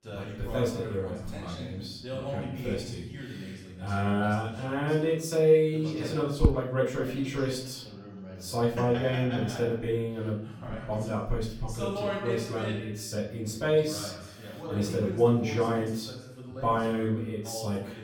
like Bethesda era Fallout games, not counting the first two. Uh, and it's a it's another sort of like retro futurist Sci fi game, but instead of being on a bombed out post apocalyptic wasteland, it's set in space. And instead of one giant biome, it's like